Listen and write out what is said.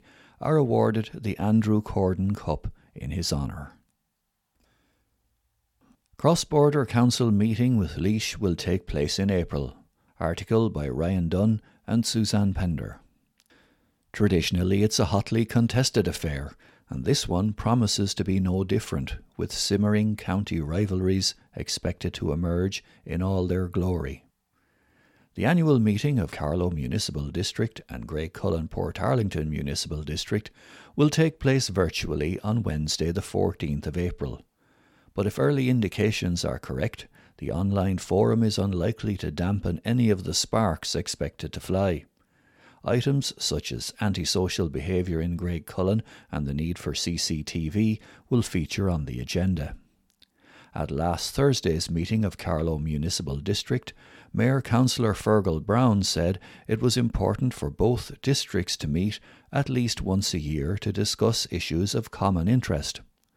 are awarded the Andrew Corden Cup in his honour. Cross border council meeting with Leash will take place in April. Article by Ryan Dunn and Suzanne Pender. Traditionally, it's a hotly contested affair, and this one promises to be no different, with simmering county rivalries expected to emerge in all their glory. The annual meeting of Carlow Municipal District and Grey Cullen Port Arlington Municipal District will take place virtually on Wednesday, the 14th of April. But if early indications are correct, the online forum is unlikely to dampen any of the sparks expected to fly. Items such as antisocial behaviour in Greg Cullen and the need for CCTV will feature on the agenda. At last Thursday's meeting of Carlow Municipal District, Mayor Councillor Fergal Brown said it was important for both districts to meet at least once a year to discuss issues of common interest.